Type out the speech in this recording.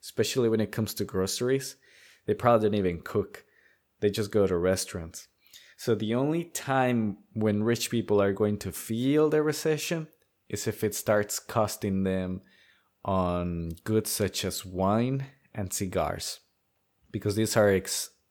Especially when it comes to groceries, they probably don't even cook, they just go to restaurants. So the only time when rich people are going to feel the recession is if it starts costing them. On goods such as wine and cigars, because these are ex-